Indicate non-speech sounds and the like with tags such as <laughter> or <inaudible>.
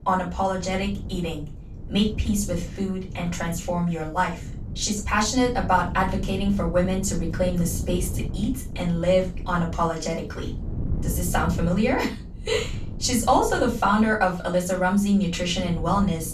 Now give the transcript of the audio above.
Unapologetic Eating Make Peace with Food and Transform Your Life. She's passionate about advocating for women to reclaim the space to eat and live unapologetically. Does this sound familiar? <laughs> She's also the founder of Alyssa Rumsey Nutrition and Wellness,